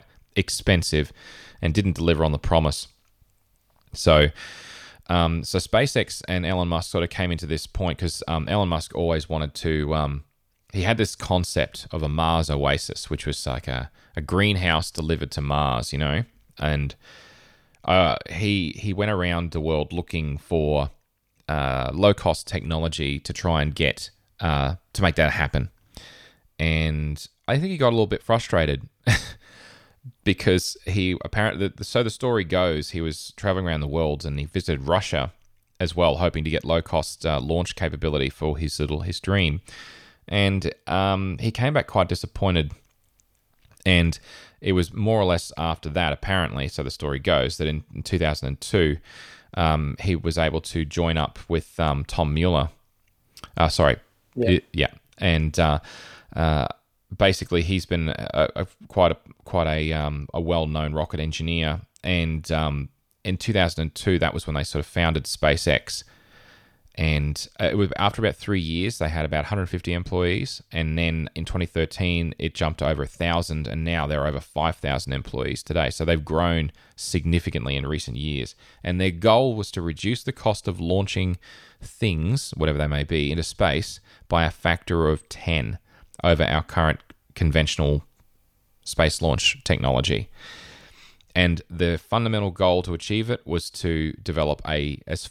expensive, and didn't deliver on the promise. So, um, so SpaceX and Elon Musk sort of came into this point because um, Elon Musk always wanted to. Um, he had this concept of a Mars oasis, which was like a, a greenhouse delivered to Mars, you know, and. Uh, he he went around the world looking for uh, low cost technology to try and get uh, to make that happen, and I think he got a little bit frustrated because he apparently. So the story goes, he was traveling around the world and he visited Russia as well, hoping to get low cost uh, launch capability for his little his dream, and um, he came back quite disappointed, and. It was more or less after that, apparently, so the story goes that in, in 2002, um, he was able to join up with um, Tom Mueller. Uh, sorry. Yeah. yeah. And uh, uh, basically, he's been a, a quite a, quite a, um, a well known rocket engineer. And um, in 2002, that was when they sort of founded SpaceX. And after about three years, they had about 150 employees. and then in 2013, it jumped to over a thousand. and now they are over 5,000 employees today. So they've grown significantly in recent years. And their goal was to reduce the cost of launching things, whatever they may be, into space by a factor of 10 over our current conventional space launch technology and the fundamental goal to achieve it was to develop a as